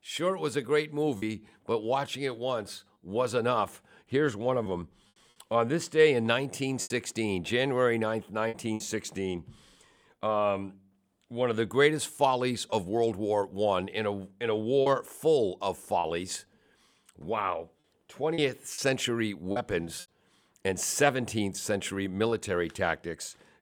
sure it was a great movie but watching it once was enough here's one of them on this day in 1916 january 9th 1916 um one of the greatest follies of World War I in a, in a war full of follies. Wow, 20th century weapons and 17th century military tactics,